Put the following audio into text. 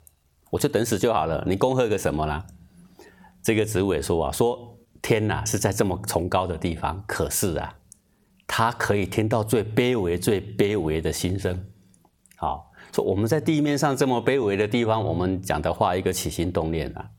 ，我就等死就好了。你恭贺个什么啦？”这个子位说：“啊，说天呐、啊，是在这么崇高的地方，可是啊。”他可以听到最卑微、最卑微的心声。好，说我们在地面上这么卑微的地方，我们讲的话一个起心动念啊